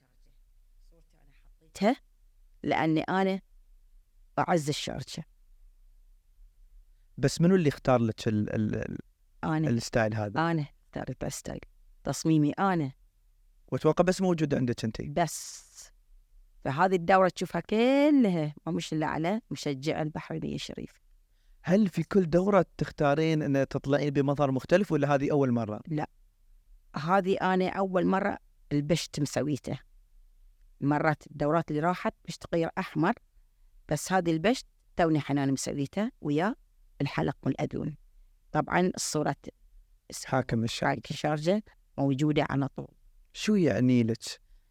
لاني انا اعز الشارجه بس منو اللي اختار لك ال ال هذا؟ انا تصميمي انا واتوقع بس موجود عندك انت بس فهذه الدوره تشوفها كلها ومش مش الا على البحرينيه الشريف هل في كل دوره تختارين ان تطلعين بمظهر مختلف ولا هذه اول مره؟ لا هذه انا اول مره البشت مسويته مرات الدورات اللي راحت بشت احمر بس هذه البشت توني حنان مسويته وياه الحلق والاذون طبعا الصوره حاكم الشرق موجوده على طول شو يعني لك